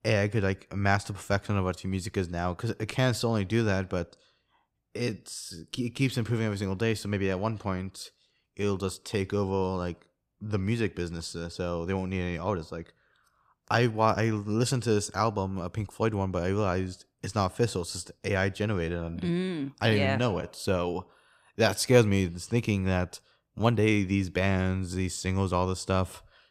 AI could like master perfection of what your music is now because it can't only do that but it's it keeps improving every single day so maybe at one point it'll just take over like the music business so they won't need any artists like I wa- I listened to this album a Pink Floyd one but I realized it's not physical it's just AI generated and mm, I didn't yeah. even know it so that scares me just thinking that. One day, these bands, these singles, all this stuff